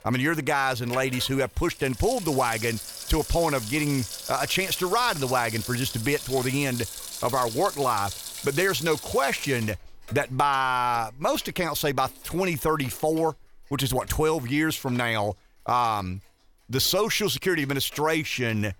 I mean, you're the guys and ladies who have pushed and pulled the wagon to a point of getting a chance to ride in the wagon for just a bit toward the end of our work life. But there's no question that by most accounts say by 2034, which is what, 12 years from now, um, the Social Security Administration